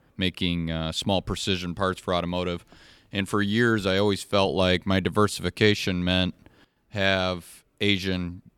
making uh, small precision parts for automotive. and for years, i always felt like my diversification meant have asian,